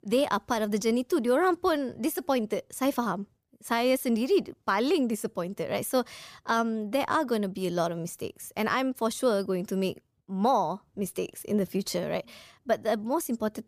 they are part of the journey too dia orang pun disappointed saya faham saya sendiri paling disappointed right so um there are going to be a lot of mistakes and i'm for sure going to make more mistakes in the future right but the most important